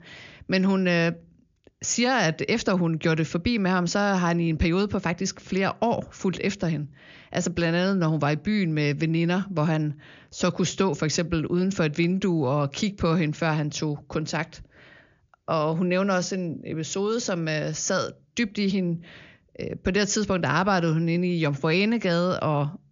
Men hun øh, siger, at efter hun gjorde det forbi med ham, så har han i en periode på faktisk flere år fulgt efter hende. Altså blandt andet, når hun var i byen med veninder, hvor han så kunne stå for eksempel uden for et vindue og kigge på hende, før han tog kontakt. Og hun nævner også en episode, som øh, sad dybt i hende. På det tidspunkt der arbejdede hun inde i Jomfruenegade og